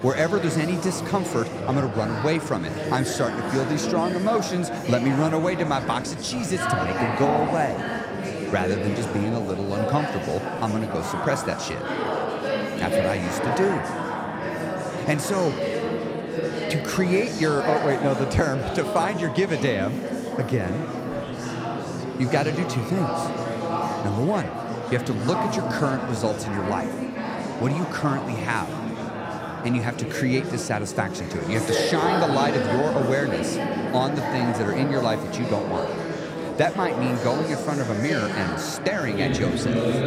wherever there's any discomfort i'm going to run away from it i'm starting to feel these strong emotions let me run away to my box of Cheez-Its to make them go away rather than just being a little uncomfortable i'm going to go suppress that shit that's what i used to do and so to create your oh wait no the term to find your give a damn again you've got to do two things Number one, you have to look at your current results in your life. What do you currently have? And you have to create dissatisfaction to it. You have to shine the light of your awareness on the things that are in your life that you don't want. That might mean going in front of a mirror and staring at yourself.